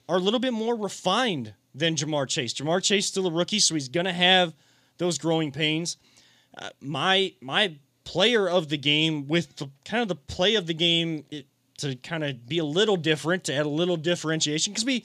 are a little bit more refined than Jamar Chase. Jamar Chase is still a rookie, so he's going to have those growing pains. Uh, my my player of the game with the, kind of the play of the game it, to kind of be a little different to add a little differentiation because we